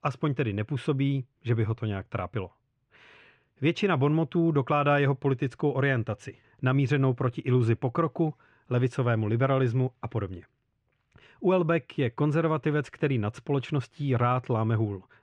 aspoň tedy nepůsobí, že by ho to nějak trápilo. Většina bonmotů dokládá jeho politickou orientaci, namířenou proti iluzi pokroku, levicovému liberalismu a podobně. Uelbeck je konzervativec, který nad společností rád láme hůl,